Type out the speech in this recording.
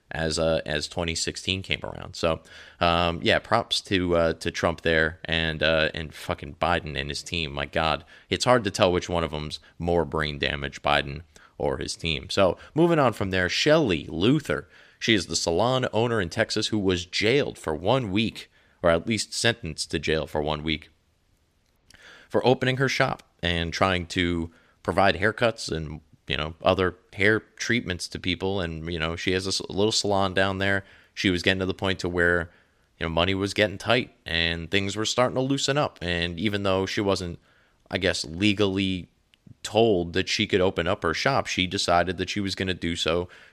As, uh, as 2016 came around. So, um yeah, props to uh to Trump there and uh and fucking Biden and his team. My god, it's hard to tell which one of them's more brain damage, Biden or his team. So, moving on from there, Shelley Luther. She is the salon owner in Texas who was jailed for one week or at least sentenced to jail for one week for opening her shop and trying to provide haircuts and you know other hair treatments to people and you know she has a little salon down there she was getting to the point to where you know money was getting tight and things were starting to loosen up and even though she wasn't i guess legally told that she could open up her shop she decided that she was going to do so